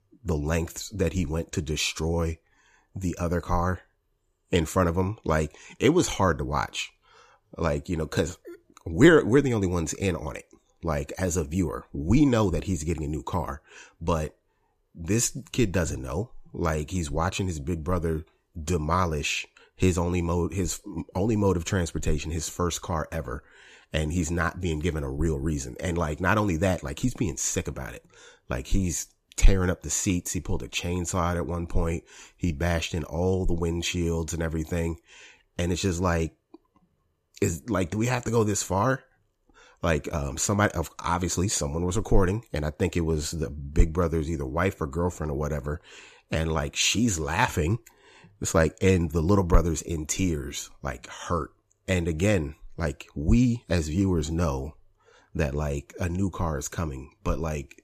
the lengths that he went to destroy the other car in front of him? Like, it was hard to watch. Like, you know, cause we're, we're the only ones in on it. Like, as a viewer, we know that he's getting a new car, but this kid doesn't know. Like, he's watching his big brother demolish his only mode, his only mode of transportation, his first car ever. And he's not being given a real reason. And like, not only that, like, he's being sick about it. Like, he's tearing up the seats. He pulled a chainsaw out at one point. He bashed in all the windshields and everything. And it's just like, is like, do we have to go this far? Like, um, somebody of obviously someone was recording and I think it was the big brother's either wife or girlfriend or whatever and like she's laughing it's like and the little brother's in tears like hurt and again like we as viewers know that like a new car is coming but like